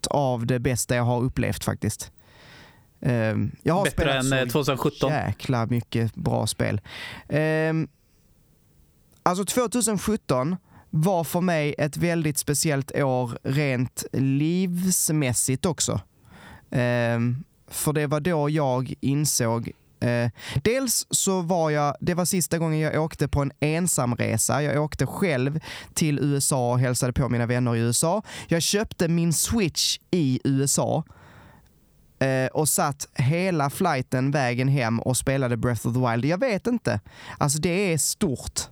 av det bästa jag har upplevt faktiskt. Eh, jag har Bättre spelat än jäkla 2017? Jäkla mycket bra spel. Eh, alltså 2017, var för mig ett väldigt speciellt år rent livsmässigt också. Eh, för det var då jag insåg... Eh, dels så var jag... Det var sista gången jag åkte på en ensam resa. Jag åkte själv till USA och hälsade på mina vänner i USA. Jag köpte min Switch i USA eh, och satt hela flighten, vägen hem och spelade Breath of the Wild. Jag vet inte. Alltså det är stort.